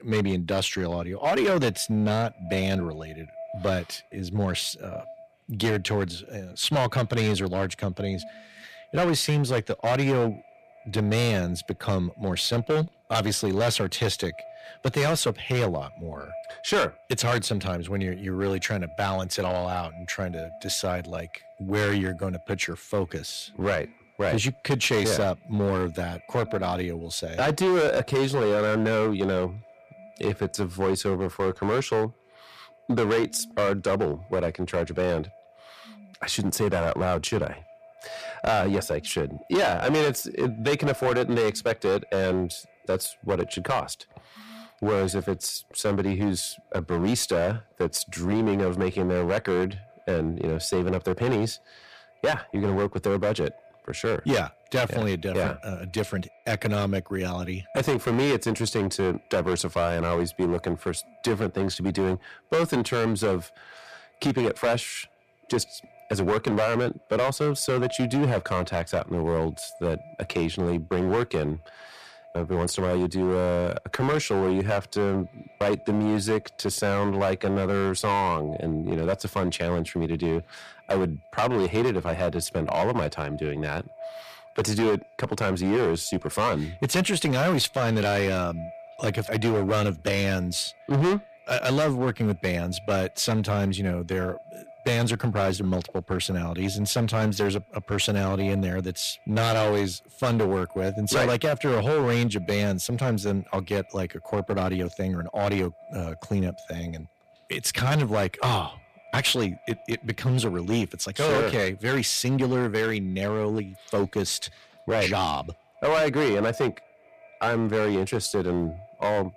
maybe industrial audio audio that's not band related but is more uh, geared towards uh, small companies or large companies it always seems like the audio demands become more simple obviously less artistic but they also pay a lot more sure it's hard sometimes when you're you're really trying to balance it all out and trying to decide like where you're going to put your focus right because right. you could chase yeah. up more of that, corporate audio will say. I do occasionally, and I know, you know, if it's a voiceover for a commercial, the rates are double what I can charge a band. I shouldn't say that out loud, should I? Uh, yes, I should. Yeah, I mean, it's it, they can afford it and they expect it, and that's what it should cost. Whereas if it's somebody who's a barista that's dreaming of making their record and, you know, saving up their pennies, yeah, you're going to work with their budget for sure. Yeah, definitely yeah. a different a yeah. uh, different economic reality. I think for me it's interesting to diversify and always be looking for different things to be doing, both in terms of keeping it fresh just as a work environment, but also so that you do have contacts out in the world that occasionally bring work in. Every once in a while, you do a, a commercial where you have to write the music to sound like another song. And, you know, that's a fun challenge for me to do. I would probably hate it if I had to spend all of my time doing that. But to do it a couple times a year is super fun. It's interesting. I always find that I, um, like, if I do a run of bands, mm-hmm. I, I love working with bands, but sometimes, you know, they're. Bands are comprised of multiple personalities. And sometimes there's a, a personality in there that's not always fun to work with. And so right. like after a whole range of bands, sometimes then I'll get like a corporate audio thing or an audio uh cleanup thing. And it's kind of like, oh, actually it, it becomes a relief. It's like, oh, sure. okay, very singular, very narrowly focused right. job. Oh, I agree. And I think I'm very interested in all